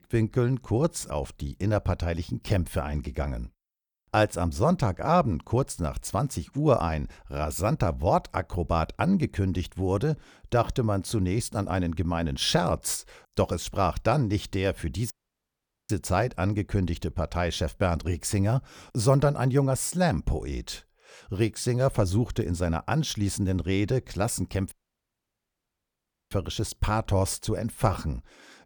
kurz auf die innerparteilichen Kämpfe eingegangen. Als am Sonntagabend kurz nach 20 Uhr ein rasanter Wortakrobat angekündigt wurde, dachte man zunächst an einen gemeinen Scherz, doch es sprach dann nicht der für diese Zeit angekündigte Parteichef Bernd Rixinger, sondern ein junger Slam-Poet. Rixinger versuchte in seiner anschließenden Rede klassenkämpferisches Pathos zu entfachen.